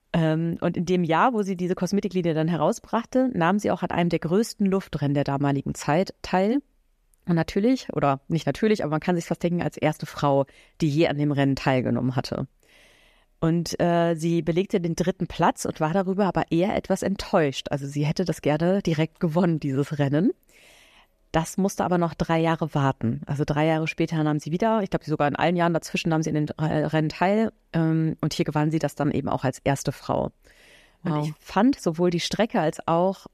und in dem Jahr, wo sie diese Kosmetiklinie dann herausbrachte, nahm sie auch an einem der größten Luftrennen der damaligen Zeit teil natürlich oder nicht natürlich, aber man kann sich fast denken als erste Frau, die je an dem Rennen teilgenommen hatte. Und äh, sie belegte den dritten Platz und war darüber aber eher etwas enttäuscht. Also sie hätte das gerne direkt gewonnen dieses Rennen. Das musste aber noch drei Jahre warten. Also drei Jahre später nahm sie wieder, ich glaube sogar in allen Jahren dazwischen nahm sie in den Rennen teil ähm, und hier gewann sie das dann eben auch als erste Frau. Wow. Und ich fand sowohl die Strecke als auch äh,